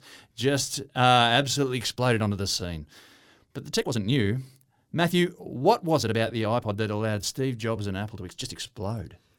just uh, absolutely exploded onto the scene. But the tech wasn't new. Matthew, what was it about the iPod that allowed Steve Jobs and Apple to just explode?